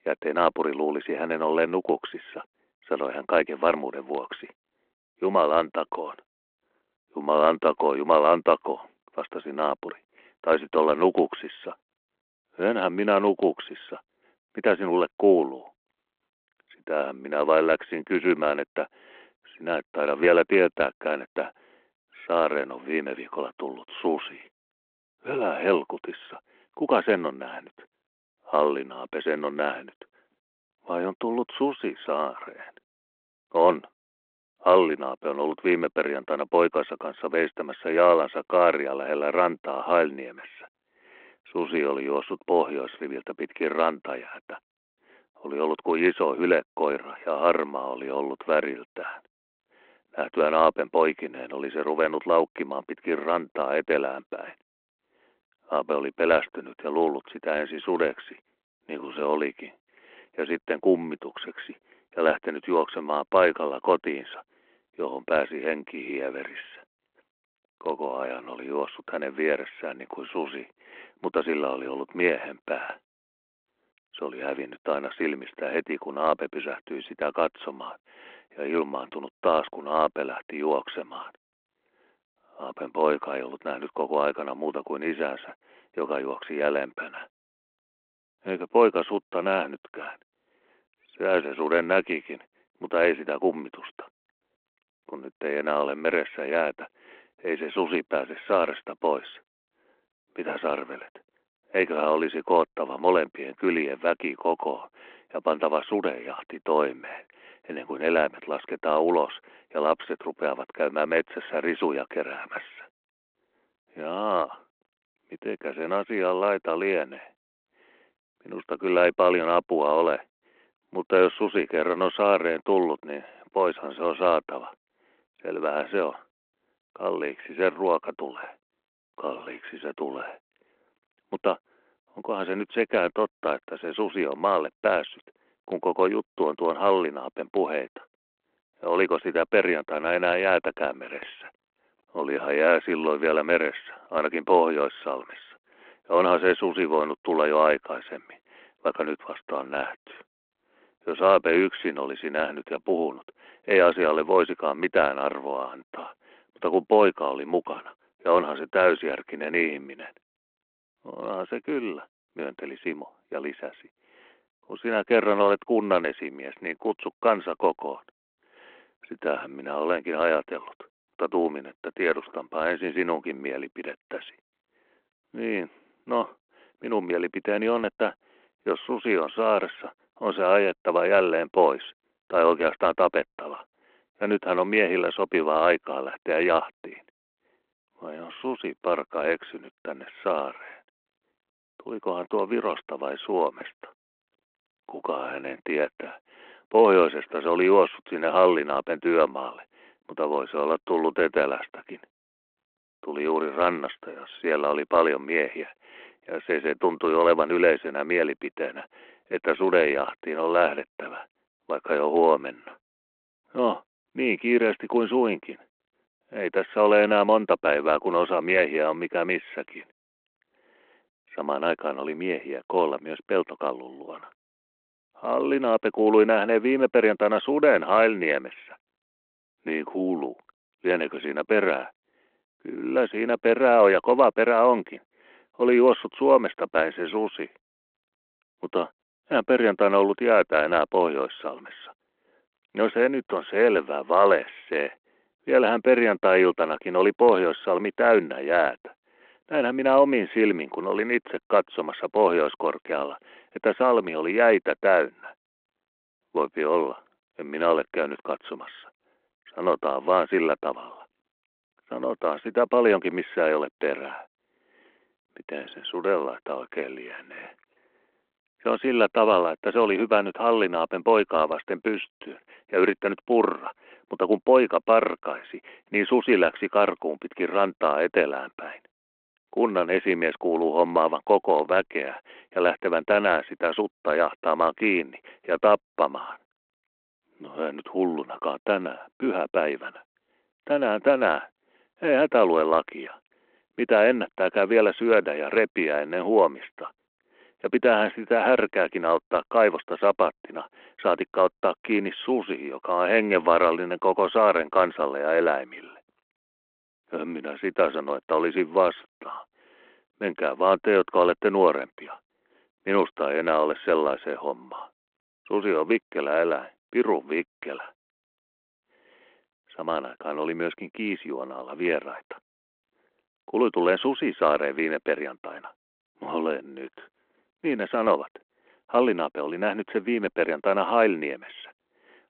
Ja te naapuri luulisi hänen olleen nukuksissa, sanoi hän kaiken varmuuden vuoksi. Jumala antakoon. Jumala antakoon, Jumala antakoon, vastasi naapuri. Taisit olla nukuksissa. Hyönhän minä nukuksissa. Mitä sinulle kuuluu? Sitähän minä vain läksin kysymään, että sinä et taida vielä tietääkään, että saaren on viime viikolla tullut susi. Ylä helkutissa. Kuka sen on nähnyt? Hallinaape sen on nähnyt. Vai on tullut susi saareen? On. Hallinaape on ollut viime perjantaina poikansa kanssa veistämässä jaalansa kaaria lähellä rantaa Hailniemessä. Susi oli juossut pohjoisriviltä pitkin rantajäätä. Oli ollut kuin iso hylekoira ja harmaa oli ollut väriltään. Nähtyään aapen poikineen oli se ruvennut laukkimaan pitkin rantaa eteläänpäin. Aape oli pelästynyt ja luullut sitä ensin sudeksi, niin kuin se olikin, ja sitten kummitukseksi ja lähtenyt juoksemaan paikalla kotiinsa, johon pääsi henki hieverissä. Koko ajan oli juossut hänen vieressään niin kuin susi, mutta sillä oli ollut miehen pää. Se oli hävinnyt aina silmistä heti, kun Aape pysähtyi sitä katsomaan ja ilmaantunut taas, kun Aape lähti juoksemaan. Aapen poika ei ollut nähnyt koko aikana muuta kuin isänsä, joka juoksi jälempänä, eikä poika Sutta nähnytkään, Seä se suden näkikin, mutta ei sitä kummitusta. Kun nyt ei enää ole meressä jäätä, ei se susi pääse saaresta pois. Mitä sarvelet? Eiköhän olisi koottava molempien kylien väki koko ja pantava sudenjahti toimeen ennen kuin eläimet lasketaan ulos ja lapset rupeavat käymään metsässä risuja keräämässä? Jaa, mitenkä sen asian laita lienee? Minusta kyllä ei paljon apua ole, mutta jos susi kerran on saareen tullut, niin poishan se on saatava. Selvähän se on. Kalliiksi sen ruoka tulee. Kalliiksi se tulee. Mutta onkohan se nyt sekään totta, että se susi on maalle päässyt, kun koko juttu on tuon hallinaapen puheita? Ja oliko sitä perjantaina enää jäätäkään meressä? Olihan jää silloin vielä meressä, ainakin Pohjoissalmissa, Ja onhan se susi voinut tulla jo aikaisemmin, vaikka nyt vastaan on nähty. Jos Aape yksin olisi nähnyt ja puhunut, ei asialle voisikaan mitään arvoa antaa. Mutta kun poika oli mukana, ja onhan se täysjärkinen ihminen, Onhan se kyllä, myönteli Simo ja lisäsi. Kun sinä kerran olet kunnan esimies, niin kutsu kansa kokoon. Sitähän minä olenkin ajatellut, mutta tuumin, että tiedustanpa ensin sinunkin mielipidettäsi. Niin, no, minun mielipiteeni on, että jos susi on saaressa, on se ajettava jälleen pois, tai oikeastaan tapettava. Ja nyt hän on miehillä sopivaa aikaa lähteä jahtiin. Vai on susi parka eksynyt tänne saareen? Tulikohan tuo virosta vai Suomesta? Kuka hänen tietää? Pohjoisesta se oli juossut sinne Hallinaapen työmaalle, mutta voisi olla tullut etelästäkin. Tuli juuri rannasta ja siellä oli paljon miehiä ja se se tuntui olevan yleisenä mielipiteenä, että sudenjahtiin on lähdettävä, vaikka jo huomenna. No, niin kiireesti kuin suinkin. Ei tässä ole enää monta päivää, kun osa miehiä on mikä missäkin. Samaan aikaan oli miehiä koolla myös peltokallun luona. Hallinaape kuului nähneen viime perjantaina suden hailniemessä. Niin kuuluu. Lienekö siinä perää? Kyllä siinä perää on ja kova perää onkin. Oli juossut Suomesta päin se susi. Mutta eihän perjantaina ollut jäätä enää Pohjoissalmessa. No se nyt on selvä vale se. hän perjantai-iltanakin oli Pohjoissalmi täynnä jäätä. Näinhän minä omin silmin, kun olin itse katsomassa pohjoiskorkealla, että salmi oli jäitä täynnä. Voipi olla, en minä ole käynyt katsomassa. Sanotaan vaan sillä tavalla. Sanotaan sitä paljonkin, missä ei ole perää. Miten sen sudella, että oikein lienee? Se on sillä tavalla, että se oli hyvännyt hallinaapen poikaa vasten pystyyn ja yrittänyt purra, mutta kun poika parkaisi, niin susiläksi karkuun pitkin rantaa eteläänpäin. Kunnan esimies kuuluu hommaavan koko väkeä ja lähtevän tänään sitä sutta jahtaamaan kiinni ja tappamaan. No ei nyt hullunakaan tänään, pyhä päivänä. Tänään tänään. Ei hätäluen lakia. Mitä ennättääkään vielä syödä ja repiä ennen huomista? Ja pitähän sitä härkääkin auttaa kaivosta sapattina, saatikka ottaa kiinni susi, joka on hengenvarallinen koko saaren kansalle ja eläimille. En minä sitä sano, että olisi vastaan. Menkää vaan te, jotka olette nuorempia. Minusta ei enää ole sellaiseen hommaa. Susi on vikkelä eläin, piru vikkelä. Samaan aikaan oli myöskin kiisjuonalla vieraita. Kului tulleen Susi saareen viime perjantaina. Olen nyt. Niin ne sanovat. Hallinape oli nähnyt sen viime perjantaina Hailniemessä.